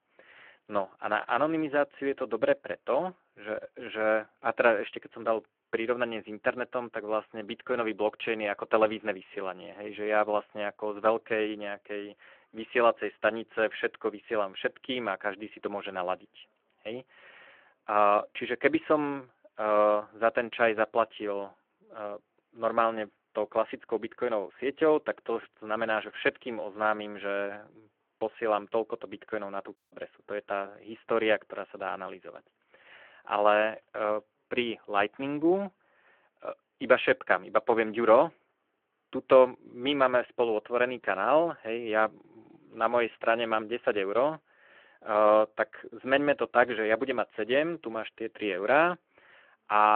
No a na anonymizáciu je to dobré preto, že, že a teda ešte keď som dal prirovnanie s internetom, tak vlastne bitcoinový blockchain je ako televízne vysielanie. Hej? Že ja vlastne ako z veľkej nejakej vysielacej stanice, všetko vysielam všetkým a každý si to môže naladiť. Hej. Čiže keby som za ten čaj zaplatil normálne tou klasickou bitcoinovou sieťou, tak to znamená, že všetkým oznámim, že posielam toľkoto bitcoinov na túto adresu. To je tá história, ktorá sa dá analyzovať. Ale pri Lightningu iba šepkám, iba poviem Duro. Tuto my máme spolu otvorený kanál, hej, ja na mojej strane mám 10 euro, uh, tak zmeňme to tak, že ja budem mať 7, tu máš tie 3 eurá a